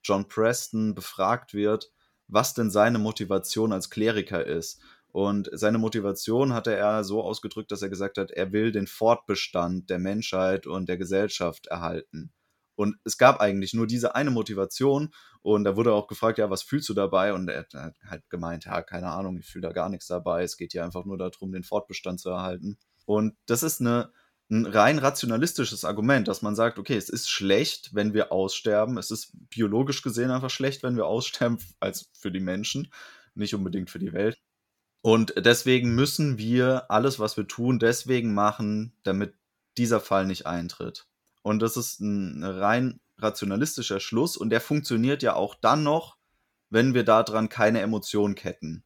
John Preston befragt wird, was denn seine Motivation als Kleriker ist? Und seine Motivation hatte er so ausgedrückt, dass er gesagt hat, er will den Fortbestand der Menschheit und der Gesellschaft erhalten. Und es gab eigentlich nur diese eine Motivation. Und da wurde auch gefragt, ja, was fühlst du dabei? Und er hat halt gemeint, ja, keine Ahnung, ich fühle da gar nichts dabei. Es geht ja einfach nur darum, den Fortbestand zu erhalten. Und das ist eine. Ein rein rationalistisches Argument, dass man sagt, okay, es ist schlecht, wenn wir aussterben, es ist biologisch gesehen einfach schlecht, wenn wir aussterben, als für die Menschen, nicht unbedingt für die Welt. Und deswegen müssen wir alles, was wir tun, deswegen machen, damit dieser Fall nicht eintritt. Und das ist ein rein rationalistischer Schluss und der funktioniert ja auch dann noch, wenn wir daran keine Emotionen ketten.